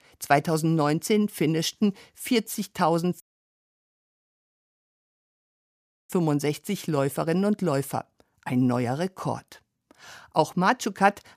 2019 finischten 40.065 Läuferinnen und Läufer. Ein neuer Rekord. Auch Machucat